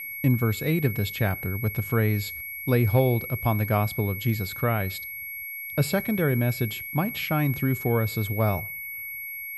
in verse 8 of this chapter with the phrase, lay hold upon the gospel of Jesus Christ. A secondary message might shine through for us as well.